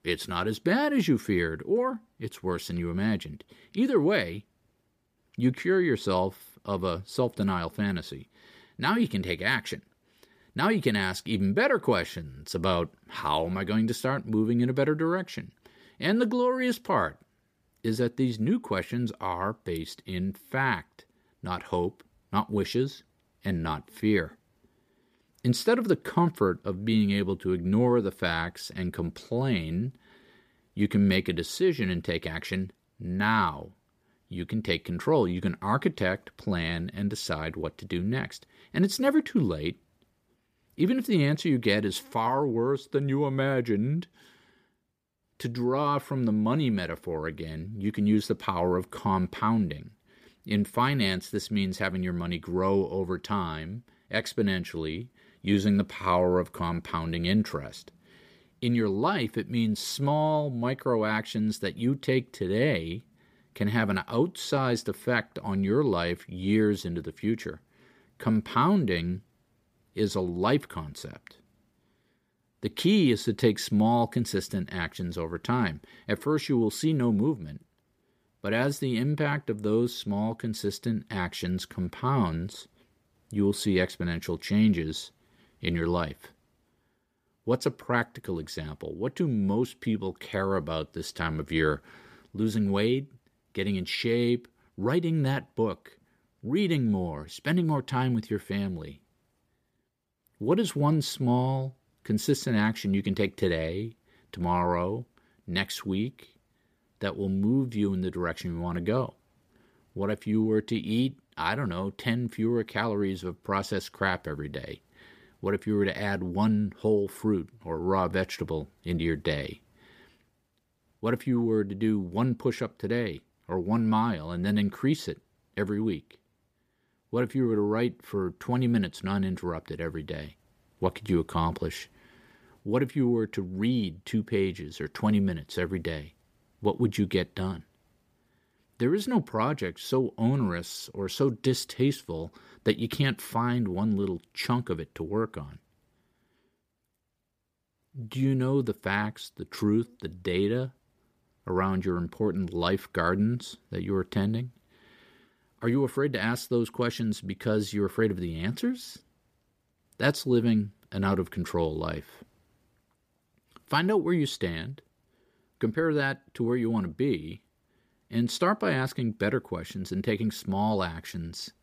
It's not as bad as you feared, or it's worse than you imagined. Either way, you cure yourself of a self denial fantasy. Now you can take action. Now you can ask even better questions about how am I going to start moving in a better direction. And the glorious part is that these new questions are based in fact, not hope, not wishes, and not fear. Instead of the comfort of being able to ignore the facts and complain, you can make a decision and take action now. You can take control, you can architect, plan, and decide what to do next. And it's never too late. Even if the answer you get is far worse than you imagined, to draw from the money metaphor again, you can use the power of compounding. In finance, this means having your money grow over time exponentially using the power of compounding interest. In your life, it means small micro actions that you take today can have an outsized effect on your life years into the future. Compounding is a life concept. The key is to take small, consistent actions over time. At first, you will see no movement, but as the impact of those small, consistent actions compounds, you will see exponential changes in your life. What's a practical example? What do most people care about this time of year? Losing weight? Getting in shape? Writing that book? Reading more, spending more time with your family. What is one small, consistent action you can take today, tomorrow, next week that will move you in the direction you want to go? What if you were to eat, I don't know, 10 fewer calories of processed crap every day? What if you were to add one whole fruit or raw vegetable into your day? What if you were to do one push up today or one mile and then increase it every week? What if you were to write for 20 minutes non interrupted every day? What could you accomplish? What if you were to read two pages or 20 minutes every day? What would you get done? There is no project so onerous or so distasteful that you can't find one little chunk of it to work on. Do you know the facts, the truth, the data around your important life gardens that you're attending? Are you afraid to ask those questions because you're afraid of the answers? That's living an out of control life. Find out where you stand, compare that to where you want to be, and start by asking better questions and taking small actions